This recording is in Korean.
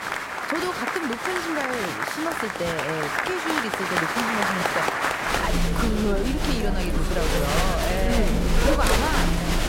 저도 가끔 높은 신발 신었을 때, 에 예, 스케줄 있을 때 높은 신발 신었을 때, 아이쿠, 이렇게 일어나게 되더라고요. 예. 그리고 아마,